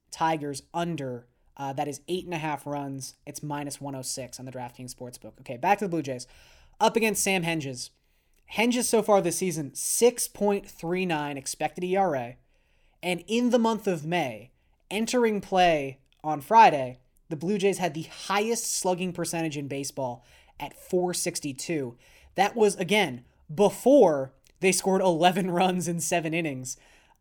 Tigers under uh, that is eight and a half runs. It's minus 106 on the DraftKings Sportsbook. Okay, back to the Blue Jays. Up against Sam Henges. Henges so far this season, 6.39 expected ERA. And in the month of May, entering play on Friday, the Blue Jays had the highest slugging percentage in baseball at 462. That was, again, before they scored 11 runs in seven innings